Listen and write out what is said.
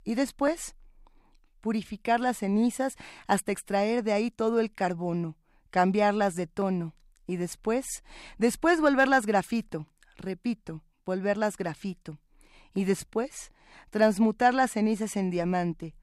y después, purificar las cenizas hasta extraer de ahí todo el carbono, cambiarlas de tono y después, después volverlas grafito, repito volverlas grafito y después transmutar las cenizas en diamante,